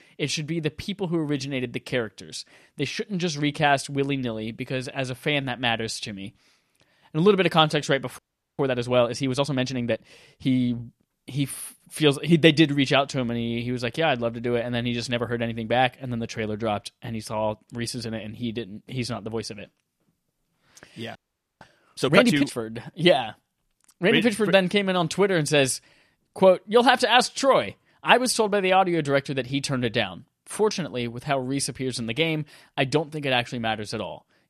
it should be the people who originated the characters. They shouldn't just recast willy-nilly because as a fan, that matters to me. And a little bit of context right before that as well is he was also mentioning that he, he f- feels... He, they did reach out to him and he, he was like, yeah, I'd love to do it. And then he just never heard anything back. And then the trailer dropped and he saw Reese's in it and he didn't... He's not the voice of it. Yeah. So Randy to- Pitchford, yeah, Randy Ran- Pitchford, Fr- then came in on Twitter and says, "Quote: You'll have to ask Troy. I was told by the audio director that he turned it down. Fortunately, with how Reese appears in the game, I don't think it actually matters at all.